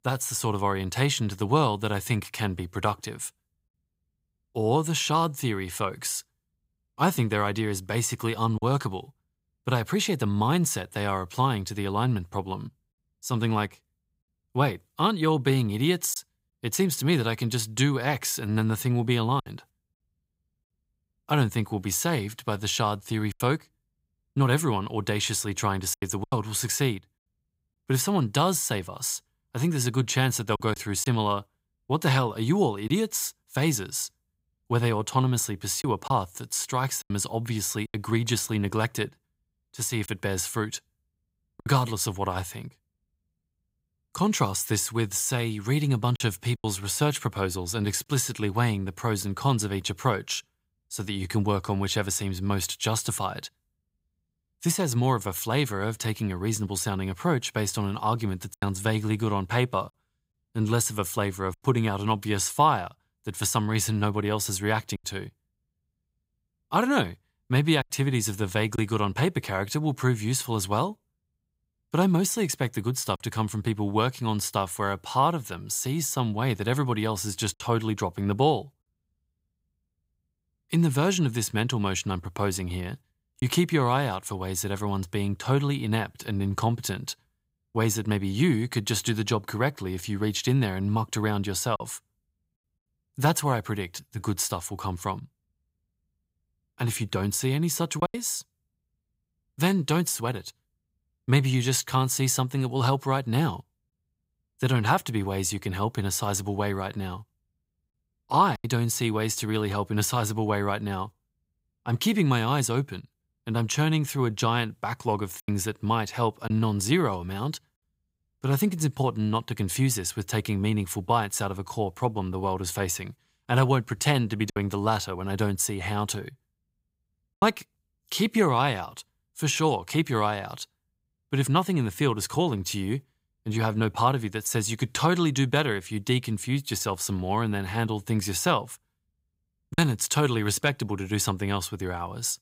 That's the sort of orientation to the world that I think can be productive. Or the shard theory folks. I think their idea is basically unworkable, but I appreciate the mindset they are applying to the alignment problem. Something like Wait, aren't you all being idiots? It seems to me that I can just do X and then the thing will be aligned. I don't think we'll be saved by the shard theory folk. Not everyone audaciously trying to save the world will succeed. But if someone does save us, I think there's a good chance that they'll go through similar, what the hell, are you all idiots? phases, where they autonomously pursue a path that strikes them as obviously egregiously neglected to see if it bears fruit, regardless of what I think. Contrast this with, say, reading a bunch of people's research proposals and explicitly weighing the pros and cons of each approach so that you can work on whichever seems most justified. This has more of a flavor of taking a reasonable sounding approach based on an argument that sounds vaguely good on paper, and less of a flavor of putting out an obvious fire that for some reason nobody else is reacting to. I don't know, maybe activities of the vaguely good on paper character will prove useful as well? But I mostly expect the good stuff to come from people working on stuff where a part of them sees some way that everybody else is just totally dropping the ball. In the version of this mental motion I'm proposing here, you keep your eye out for ways that everyone's being totally inept and incompetent, ways that maybe you could just do the job correctly if you reached in there and mucked around yourself. That's where I predict the good stuff will come from. And if you don't see any such ways? Then don't sweat it. Maybe you just can't see something that will help right now. There don't have to be ways you can help in a sizable way right now. I don't see ways to really help in a sizable way right now. I'm keeping my eyes open and i'm churning through a giant backlog of things that might help a non-zero amount but i think it's important not to confuse this with taking meaningful bites out of a core problem the world is facing and i won't pretend to be doing the latter when i don't see how to like keep your eye out for sure keep your eye out but if nothing in the field is calling to you and you have no part of you that says you could totally do better if you deconfused yourself some more and then handled things yourself then it's totally respectable to do something else with your hours